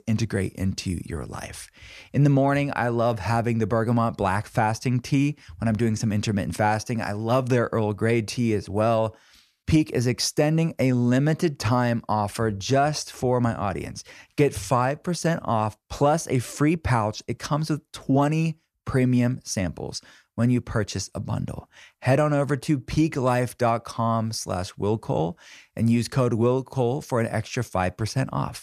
integrate into your life. In the morning, I love having the bergamot black fasting tea when I'm doing some intermittent fasting. I love their Earl Grey tea as well. Peak is extending a limited time offer just for my audience. Get 5% off plus a free pouch. It comes with 20 premium samples. When you purchase a bundle, head on over to peaklife.com/willcole and use code WILLCOLE for an extra 5% off.